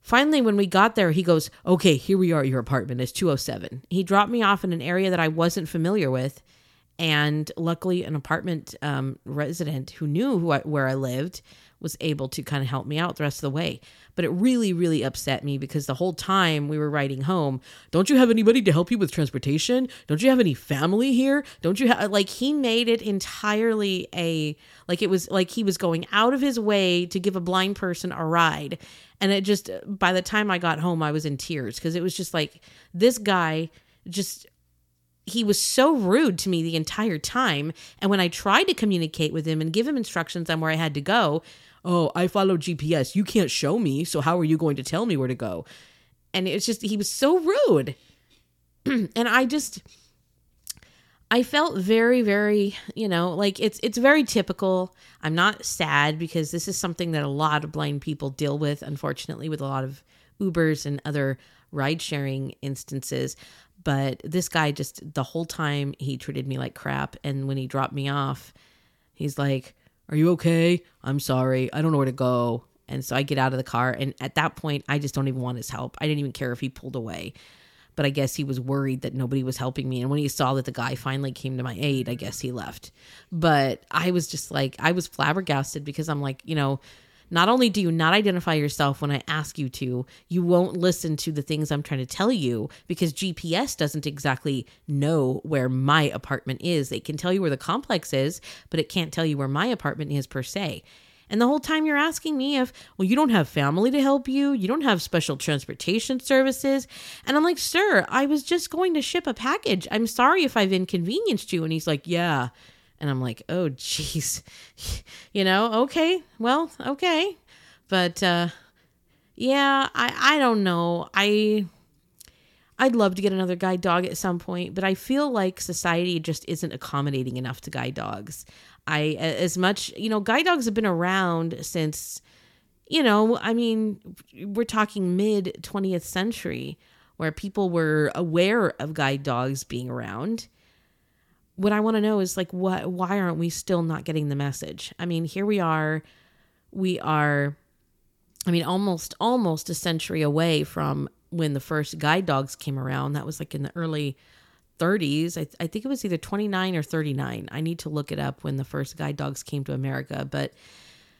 Finally when we got there, he goes, "Okay, here we are. At your apartment is 207." He dropped me off in an area that I wasn't familiar with, and luckily an apartment um resident who knew who I, where I lived. Was able to kind of help me out the rest of the way. But it really, really upset me because the whole time we were riding home, don't you have anybody to help you with transportation? Don't you have any family here? Don't you have, like, he made it entirely a, like, it was like he was going out of his way to give a blind person a ride. And it just, by the time I got home, I was in tears because it was just like this guy, just, he was so rude to me the entire time. And when I tried to communicate with him and give him instructions on where I had to go, Oh, I follow GPS. You can't show me, so how are you going to tell me where to go? And it's just he was so rude. and I just I felt very very, you know, like it's it's very typical. I'm not sad because this is something that a lot of blind people deal with unfortunately with a lot of Ubers and other ride-sharing instances, but this guy just the whole time he treated me like crap and when he dropped me off, he's like are you okay? I'm sorry. I don't know where to go. And so I get out of the car. And at that point, I just don't even want his help. I didn't even care if he pulled away. But I guess he was worried that nobody was helping me. And when he saw that the guy finally came to my aid, I guess he left. But I was just like, I was flabbergasted because I'm like, you know. Not only do you not identify yourself when I ask you to, you won't listen to the things I'm trying to tell you because GPS doesn't exactly know where my apartment is. They can tell you where the complex is, but it can't tell you where my apartment is per se. And the whole time you're asking me if, well, you don't have family to help you, you don't have special transportation services. And I'm like, sir, I was just going to ship a package. I'm sorry if I've inconvenienced you. And he's like, yeah. And I'm like, oh jeez, you know, okay, well, okay, but uh, yeah, I I don't know, I I'd love to get another guide dog at some point, but I feel like society just isn't accommodating enough to guide dogs. I as much, you know, guide dogs have been around since, you know, I mean, we're talking mid 20th century where people were aware of guide dogs being around what i want to know is like what, why aren't we still not getting the message i mean here we are we are i mean almost almost a century away from when the first guide dogs came around that was like in the early 30s I, th- I think it was either 29 or 39 i need to look it up when the first guide dogs came to america but